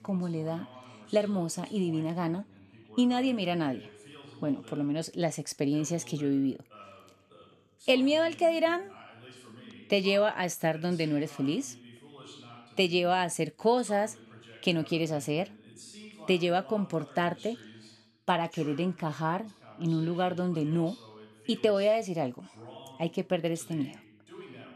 como le da la hermosa y divina gana y nadie mira a nadie. Bueno, por lo menos las experiencias que yo he vivido. El miedo al que dirán te lleva a estar donde no eres feliz, te lleva a hacer cosas que no quieres hacer, te lleva a comportarte para querer encajar en un lugar donde no. Y te voy a decir algo, hay que perder este miedo